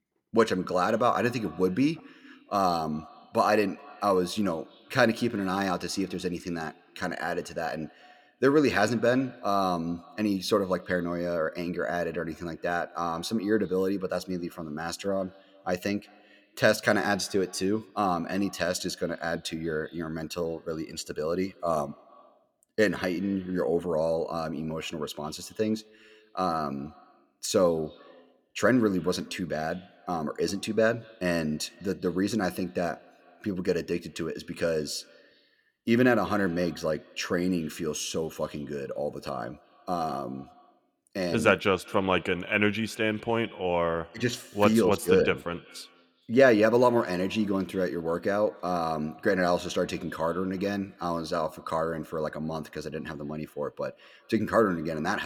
which I'm glad about. I didn't think it would be. um but I didn't I was you know kind of keeping an eye out to see if there's anything that kind of added to that. and there really hasn't been um any sort of like paranoia or anger added or anything like that. um some irritability, but that's mainly from the master on. I think test kind of adds to it too. um any test is gonna add to your your mental really instability um and heighten your overall um emotional responses to things um so trend really wasn't too bad um or isn't too bad and the the reason i think that people get addicted to it is because even at 100 megs like training feels so fucking good all the time um and is that just from like an energy standpoint or just what's, what's the difference yeah, you have a lot more energy going throughout your workout. Um granted, I also started taking Carterin again. I was out for Carterin for like a month because I didn't have the money for it, but taking Carterine again, and that